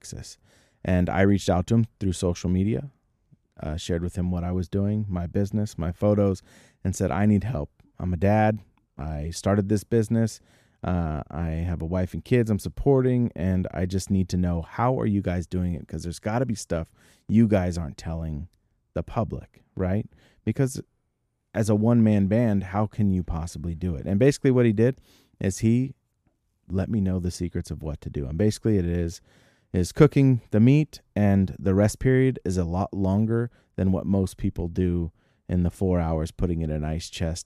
and i reached out to him through social media uh, shared with him what i was doing my business my photos and said i need help i'm a dad i started this business uh, i have a wife and kids i'm supporting and i just need to know how are you guys doing it because there's gotta be stuff you guys aren't telling the public right because as a one-man band how can you possibly do it and basically what he did is he let me know the secrets of what to do and basically it is is cooking the meat and the rest period is a lot longer than what most people do in the four hours putting it in an ice